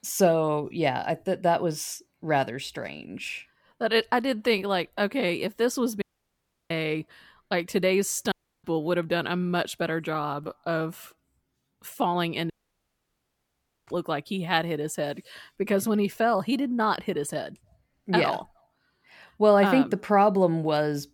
so yeah I th- that was rather strange that i did think like okay if this was being today like today's stunt people would have done a much better job of falling into it look like he had hit his head because when he fell he did not hit his head at yeah all. well i think um, the problem was